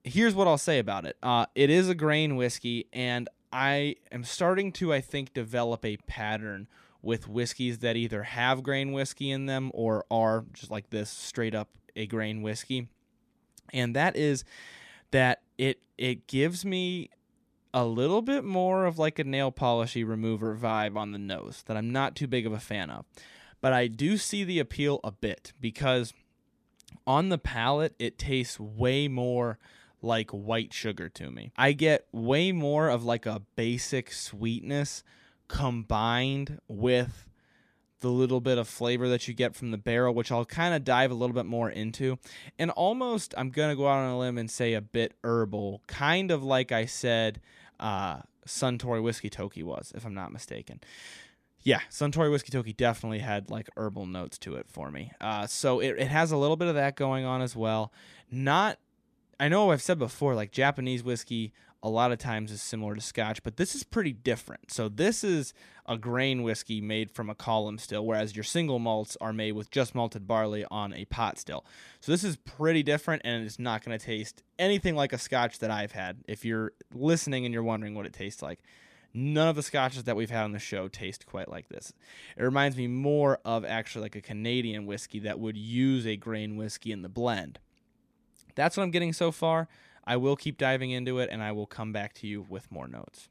here's what I'll say about it uh, it is a grain whiskey, and I am starting to, I think, develop a pattern. With whiskeys that either have grain whiskey in them or are just like this straight up a grain whiskey, and that is that it it gives me a little bit more of like a nail polish remover vibe on the nose that I'm not too big of a fan of, but I do see the appeal a bit because on the palate it tastes way more like white sugar to me. I get way more of like a basic sweetness. Combined with the little bit of flavor that you get from the barrel, which I'll kind of dive a little bit more into. And almost, I'm going to go out on a limb and say a bit herbal, kind of like I said, uh, Suntory Whiskey Toki was, if I'm not mistaken. Yeah, Suntory Whiskey Toki definitely had like herbal notes to it for me. Uh, So it, it has a little bit of that going on as well. Not, I know I've said before, like Japanese whiskey a lot of times is similar to scotch but this is pretty different. So this is a grain whiskey made from a column still whereas your single malts are made with just malted barley on a pot still. So this is pretty different and it's not going to taste anything like a scotch that I've had. If you're listening and you're wondering what it tastes like, none of the scotches that we've had on the show taste quite like this. It reminds me more of actually like a Canadian whiskey that would use a grain whiskey in the blend. That's what I'm getting so far. I will keep diving into it, and I will come back to you with more notes.